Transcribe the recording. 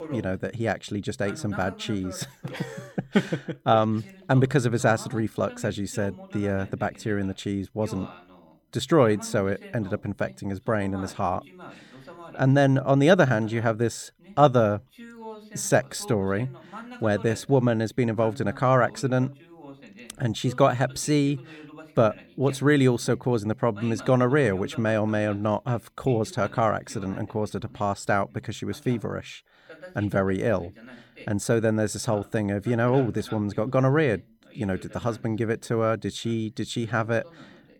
you know that he actually just ate some bad cheese, um, and because of his acid reflux, as you said, the uh, the bacteria in the cheese wasn't destroyed, so it ended up infecting his brain and his heart. And then, on the other hand, you have this other sex story where this woman has been involved in a car accident. And she's got Hep C, but what's really also causing the problem is gonorrhea, which may or may not have caused her car accident and caused her to pass out because she was feverish, and very ill. And so then there's this whole thing of you know, oh, this woman's got gonorrhea. You know, did the husband give it to her? Did she did she have it?